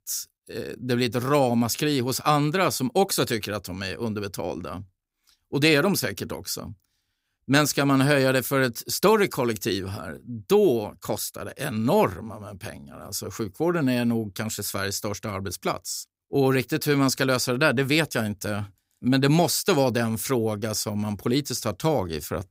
det blir ett ramaskri hos andra som också tycker att de är underbetalda. Och det är de säkert också. Men ska man höja det för ett större kollektiv här, då kostar det enorma med pengar. Alltså sjukvården är nog kanske Sveriges största arbetsplats. Och Riktigt hur man ska lösa det där, det vet jag inte. Men det måste vara den fråga som man politiskt har tagit för